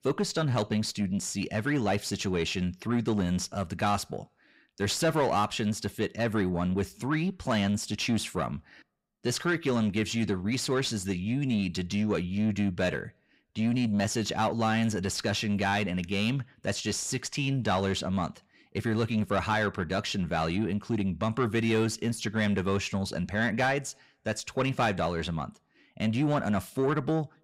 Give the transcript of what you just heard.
focused on helping students see every life situation through the lens of the gospel there's several options to fit everyone with three plans to choose from this curriculum gives you the resources that you need to do what you do better. Do you need message outlines, a discussion guide, and a game? That's just $16 a month. If you're looking for a higher production value, including bumper videos, Instagram devotionals, and parent guides, that's $25 a month. And do you want an affordable